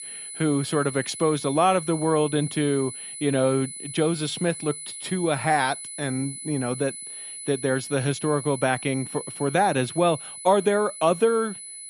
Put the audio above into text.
who sort of exposed a lot of the world into you know Joseph Smith looked to a hat and you know that. That there's the historical backing for, for that as well. Are there other